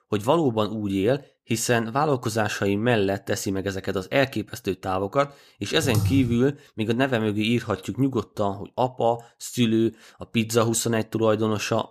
hogy valóban úgy él, hiszen vállalkozásai mellett teszi meg ezeket az elképesztő távokat, és ezen kívül még a neve mögé írhatjuk nyugodtan, hogy apa, szülő, a pizza 21 tulajdonosa,